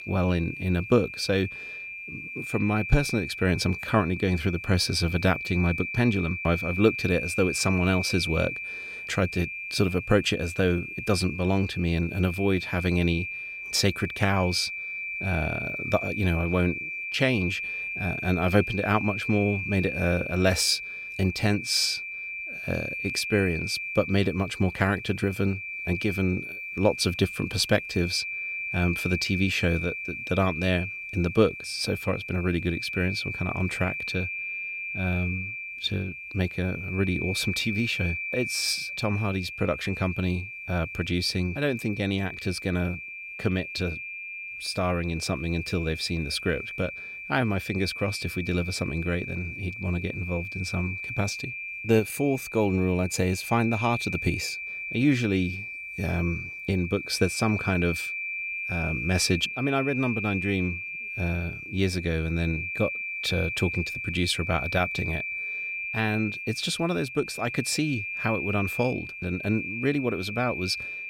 well in, in a book. so from my personal experience, i'm currently going through the process of adapting my book pendulum. I've, I've looked at it as though it's someone else's work, tried to sort of approach it as though it doesn't belong to me and, and avoid having any sacred cows uh, that, you know, i won't change. Uh, and i've opened it out much more, made it a, a less intense uh, experience, but made it much more character-driven and given Lots of different perspectives um, for the TV show that, that that aren't there in the book. So far, it's been a really good experience. I'm kind of on track to um, to make a really awesome TV show. It's Tom Hardy's production company uh, producing. I don't think any actor's going to commit to starring in something until they've seen the script, but I have my fingers crossed if we deliver something great, then he'd want to get involved in some capacity. The fourth golden rule I'd say is find the heart of the piece. I usually, um, in books, there's some kind of uh, message. I mean, I read Number Nine Dream uh, years ago and then got to talking to the producer about adapting it. And it's just one of those books I could see how it would unfold. And and really, what it was about was